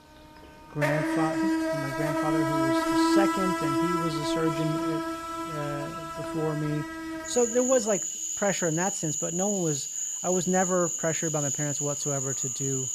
grandfather I think from my grandfather who was the second and he was a surgeon at, uh before me. So there was like pressure in that sense, but no one was I was never pressured by my parents whatsoever to do